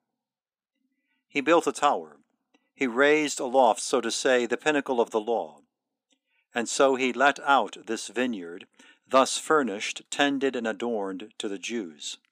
He built a tower. He raised aloft, so to say, the pinnacle of the law. And so he let out this vineyard, thus furnished, tended, and adorned to the Jews.